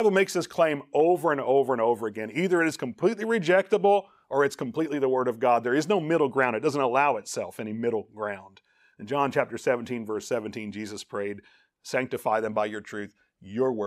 makes this claim over and over and over again. Either it is completely rejectable or it's completely the word of God. There is no middle ground. It doesn't allow itself any middle ground. In John chapter 17, verse 17, Jesus prayed, Sanctify them by your truth. Your